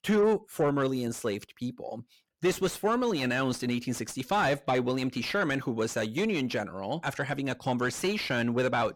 To formerly enslaved people. This was formally announced in 1865 by William T. Sherman, who was a Union general, after having a conversation with about